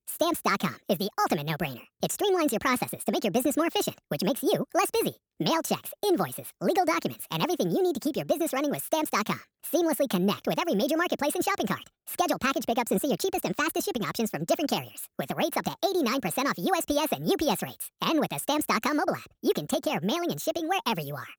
Stamps.com is the ultimate no-brainer. It streamlines your processes to make your business more efficient, which makes you less busy. Mail checks, invoices, legal documents, and everything you need to keep your business running with Stamps.com seamlessly connect with every major marketplace and shopping cart. Schedule package pickups and see your cheapest and fastest shipping options from different carriers. With rates up to 89% off USPS and UPS rates. And with the Stamps.com mobile app, you can take care of mailing and shipping wherever you are.